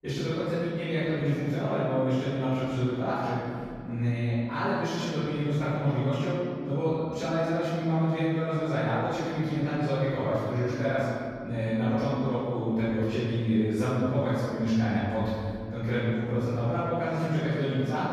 Jeszcze do końca nikt nie wie, jak to będzie funkcjonować, bo jeszcze nie ma przepisów wykonawczych, ale wyszliśmy do klientów z taką możliwością, no bo przeanalizowaliśmy. Mamy dwie, dwa rozwiązania: albo się tymi klientami zaopiekować, którzy już teraz na początku roku tego chcieli zabukować sobie mieszkania, pod. Ten kredyt dwuprocentowy albo kazać im czekać do lipca.